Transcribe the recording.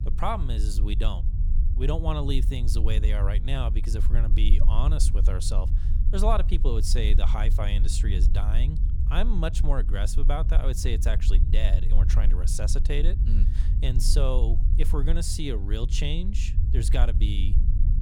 The problem is is we don't we don't want to leave things the way they are right now because if we're going to be honest with ourselves, there's a lot of people who would say the hi fi industry is dying. I'm much more aggressive about that. I would say it's actually dead and we're trying to resuscitate it. Mm-hmm. And so if we're going to see a real change, there's got to be,